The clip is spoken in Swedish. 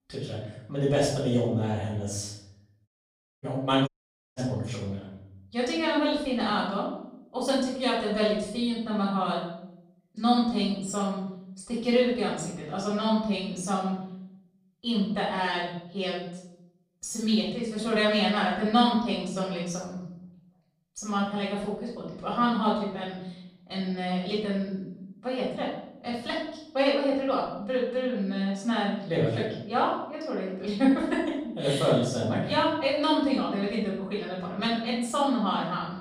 Typ sådär, men det bästa med Jonna är hennes... man går mest på, förstår du vad jag menar. Jag tycker han har väldigt fina ögon. Och sen tycker jag att det är väldigt fint när man har någonting som sticker ut i ansiktet. Alltså någonting som inte är helt symmetriskt. Förstår du vad jag menar? Att det är någonting som liksom som man kan lägga fokus på. Typ. Och han har typ en, en eh, liten, vad heter det? En fläck. Vad, vad heter det då? Bru, brun, eh, sån här... Leverfläck. Ja, jag tror det heter leverfläck. Eller födelsemärke. Ja, eh, någonting av det. Jag vet inte skillnaden på det. Men en sån har han